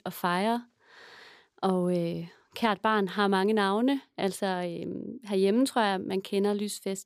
at fejre. Og øh, kært barn har mange navne. Altså øh, herhjemme tror jeg, man kender